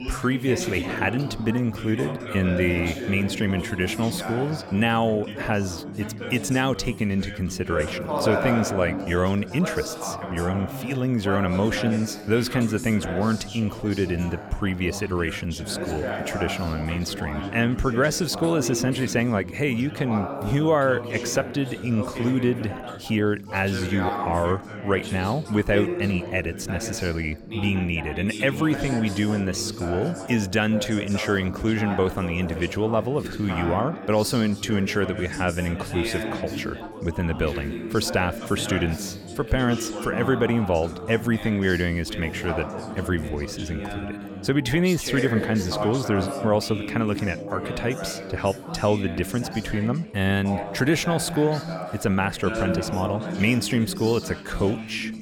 previously hadn't been included in the mainstream and traditional schools now has it's it's now taken into consideration so things like your own interests your own feelings your own emotions those kinds of things weren't included in the previous iterations of school traditional and mainstream and progressive school is essentially saying like Hey, you can, you are accepted, included here as you are right now without any edits necessarily being needed. And everything we do in this school is done to ensure inclusion, both on the individual level of who you are, but also in, to ensure that we have an inclusive culture within the building for staff, for students, for parents, for everybody involved. Everything we are doing is to make sure that. Every voice is included. So, between these three different kinds of schools, there's, we're also kind of looking at archetypes to help tell the difference between them. And traditional school, it's a master apprentice model, mainstream school, it's a coach.